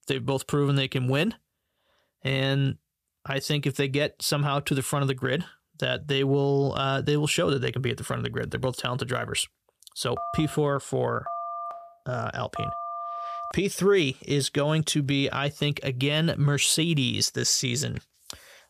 They've both proven they can win. And I think if they get somehow to the front of the grid, that they will uh they will show that they can be at the front of the grid. They're both talented drivers so p4 for uh, alpine p3 is going to be i think again mercedes this season